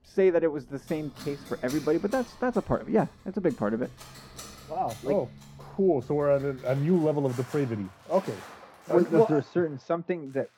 say that it was the same case for everybody, but that's that's a part of it. yeah, that's a big part of it. wow. Like, oh. Cool. So we're at a, a new level of depravity. Okay. Was, was there well, a certain something that